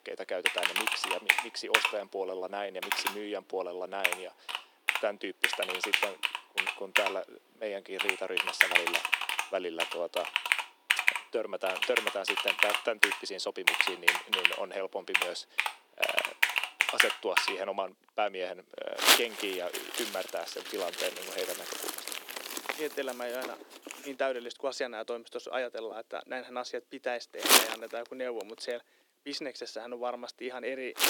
käytetään ja miksi. Ja mi, miksi ostajan puolella näin ja miksi myyjän puolella näin. Ja tämän tyyppistä, niin sitten kun, kun täällä meidänkin riitaryhmässä välillä, välillä tuota, törmätään, törmätään sitten tämän tyyppisiin sopimuksiin, niin, niin on helpompi myös äh, asettua siihen oman päämiehen äh, kenkiin ja ymmärtää sen tilanteen niin kuin heidän näkökulmasta. Ei aina niin täydellistä kuin asianajatoimistossa ajatellaan, että näinhän asiat pitäisi tehdä ja annetaan joku neuvo, mutta siellä bisneksessähän on varmasti ihan eri,